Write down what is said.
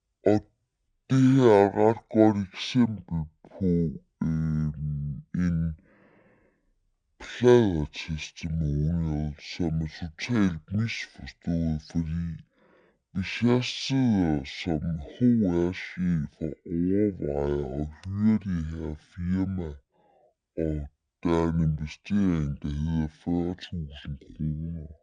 Og det her er et ret godt eksempel på øh, en pladertestimonial, som er totalt misforstået, fordi hvis jeg sidder som HR-chef og overvejer at hyre det her firma, og der er en investering, der hedder 40.000 kroner,